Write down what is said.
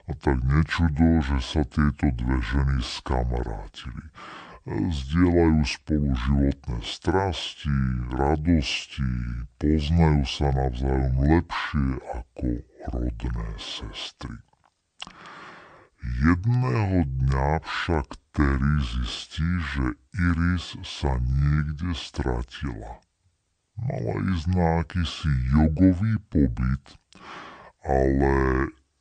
a tak nečudo, že sa tieto dve ženy skamarátili. Zdieľajú spolu životné strasti, radosti, poznajú sa navzájom lepšie ako rodné sestry. Jedného dňa však Terry zistí, že Iris sa niekde stratila. Mala ísť na akýsi jogový pobyt, ale